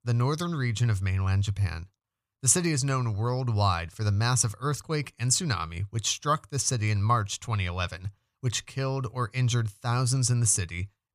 the northern region of mainland Japan. The city is known worldwide for the massive earthquake and tsunami which struck the city in March 2011, which killed or injured thousands in the city